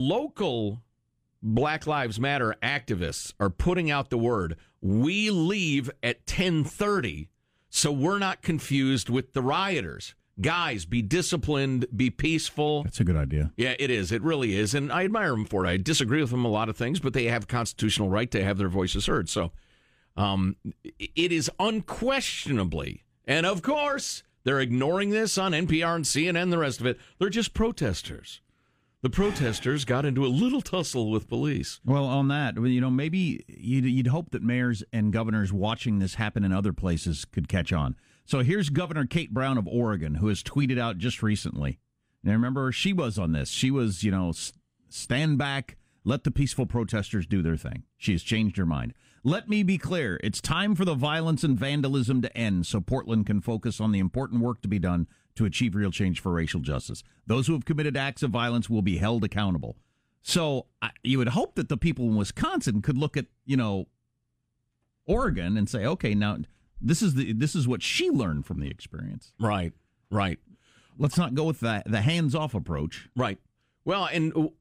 local Black Lives Matter activists are putting out the word. We leave at ten thirty. So we're not confused with the rioters. Guys, be disciplined. Be peaceful. That's a good idea. Yeah, it is. It really is. And I admire them for it. I disagree with them a lot of things, but they have constitutional right to have their voices heard. So um, it is unquestionably. And of course, they're ignoring this on NPR and CNN and the rest of it. They're just protesters. The protesters got into a little tussle with police. Well, on that, well, you know, maybe you'd, you'd hope that mayors and governors watching this happen in other places could catch on. So here's Governor Kate Brown of Oregon, who has tweeted out just recently. Now, remember, she was on this. She was, you know, st- stand back, let the peaceful protesters do their thing. She has changed her mind. Let me be clear it's time for the violence and vandalism to end so Portland can focus on the important work to be done to achieve real change for racial justice those who have committed acts of violence will be held accountable so I, you would hope that the people in wisconsin could look at you know oregon and say okay now this is the this is what she learned from the experience right right let's not go with that, the hands off approach right well and